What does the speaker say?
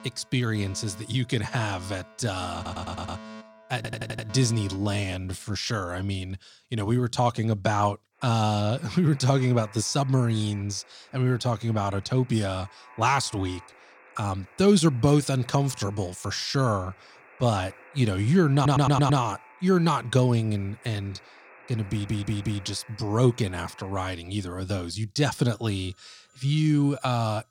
experiences that you can have at uh at disneyland for sure i mean you know we were talking about uh we were talking about the submarines and we were talking about utopia last week um, those are both uncomfortable for sure but you know you're not you're not going and and going to be just broken after riding either of those you definitely if you uh